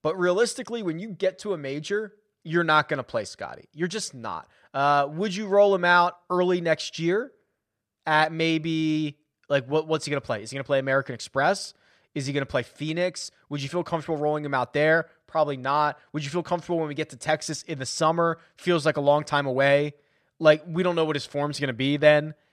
But realistically, when you get to a major, you're not gonna play Scotty. You're just not. Uh, would you roll him out early next year at maybe like what what's he gonna play? Is he gonna play American Express? Is he gonna play Phoenix? Would you feel comfortable rolling him out there? Probably not. Would you feel comfortable when we get to Texas in the summer? Feels like a long time away. Like we don't know what his form's gonna be then.